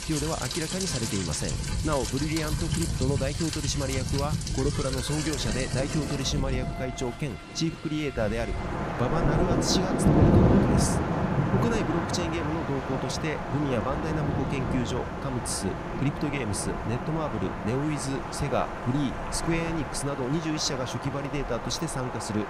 表では明らかにされていません。なお、ブリリリアントクリプトの代表取締役はコロプラの創業者で代表取締役会長兼チーフクリエイターであるババナルアツシが務めるとのことです。国内ブロックチェーンゲームの動向として、グミやバンダイナムコ研究所、カムツス、クリプトゲームス、ネットマーブル、ネオウィズ、セガ、グリー、スクエアエニックスなど21社が初期バリデータとして参加する